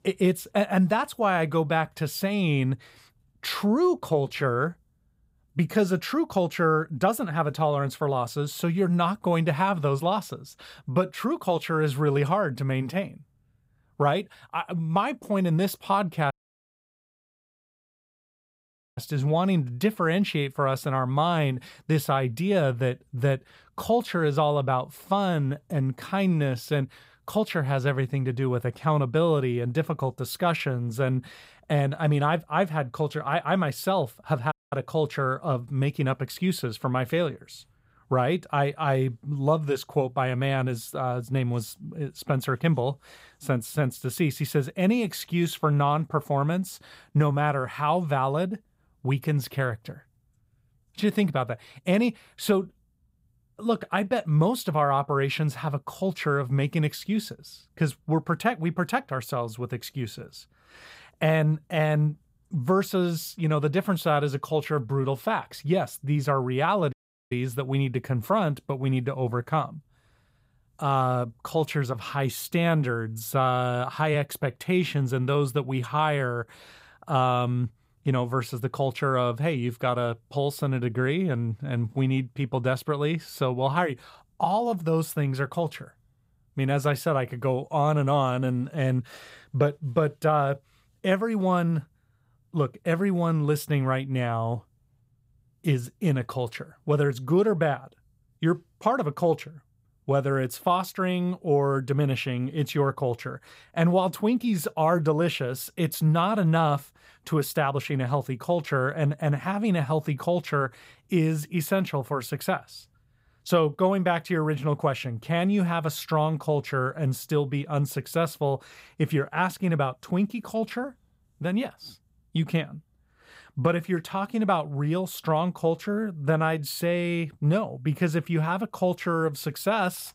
It's, and that's why I go back to saying true culture. Because a true culture doesn't have a tolerance for losses, so you're not going to have those losses. But true culture is really hard to maintain, right? I, my point in this podcast is wanting to differentiate for us in our mind this idea that, that culture is all about fun and kindness, and culture has everything to do with accountability and difficult discussions. And, and I mean, I've, I've had culture, I, I myself have had a culture of making up excuses for my failures. Right. I I love this quote by a man. His uh, his name was Spencer Kimball since since deceased. He says any excuse for non-performance, no matter how valid, weakens character. What do you think about that? Any. So, look, I bet most of our operations have a culture of making excuses because we're protect we protect ourselves with excuses and and versus you know the difference to that is a culture of brutal facts yes these are realities that we need to confront but we need to overcome uh cultures of high standards uh high expectations and those that we hire um you know versus the culture of hey you've got a pulse and a degree and and we need people desperately so we'll hire you all of those things are culture i mean as i said i could go on and on and and but but uh everyone look, everyone listening right now is in a culture, whether it's good or bad. you're part of a culture, whether it's fostering or diminishing, it's your culture. and while twinkies are delicious, it's not enough to establishing a healthy culture, and, and having a healthy culture is essential for success. so going back to your original question, can you have a strong culture and still be unsuccessful? if you're asking about twinkie culture, then yes you can but if you're talking about real strong culture then i'd say no because if you have a culture of success